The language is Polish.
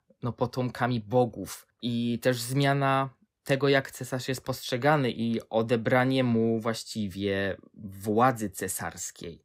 no, potomkami bogów i też zmiana tego, jak cesarz jest postrzegany, i odebranie mu właściwie władzy cesarskiej.